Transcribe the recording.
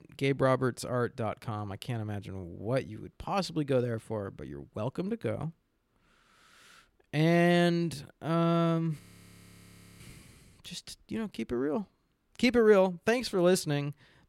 gabe.robertsart.com i can't imagine what you would possibly go there for but you're welcome to go and um, just you know keep it real keep it real thanks for listening